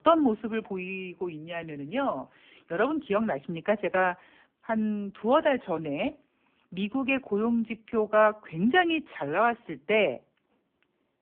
모습을 보이고 있냐면요 여러분 기억 나십니까? 제가 한 두어 달 전에 미국의 고용지표가 굉장히 잘 나왔을 때